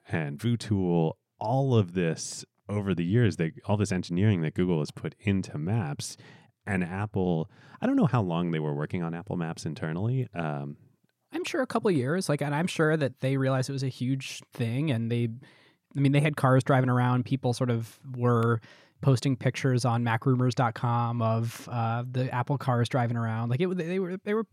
and view tool all of this over the years that all this engineering that google has put into maps and Apple, I don't know how long they were working on Apple Maps internally. Um, I'm sure a couple of years. Like, and I'm sure that they realized it was a huge thing. And they, I mean, they had cars driving around. People sort of were posting pictures on MacRumors.com of uh, the Apple cars driving around. Like, it they were they were